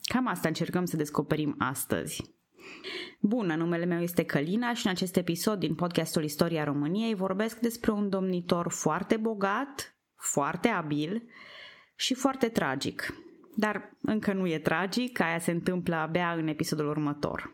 Cam asta încercăm să descoperim astăzi. Bună, numele meu este Călina și în acest episod din podcastul Istoria României vorbesc despre un domnitor foarte bogat, foarte abil și foarte tragic. Dar încă nu e tragic, aia se întâmplă abia în episodul următor.